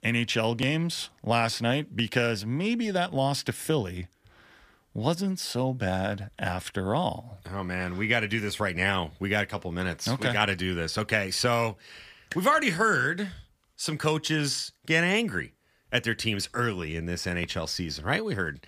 NHL games last night because maybe that loss to Philly wasn't so bad after all. Oh man, we got to do this right now. We got a couple minutes. Okay. We got to do this. Okay, so we've already heard some coaches get angry. At their teams early in this NHL season, right? We heard